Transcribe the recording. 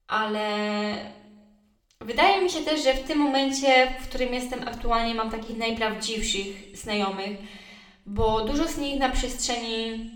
Ale wydaje mi się też, że w tym momencie, w którym jestem aktualnie, mam takich najprawdziwszych znajomych, bo dużo z nich na przestrzeni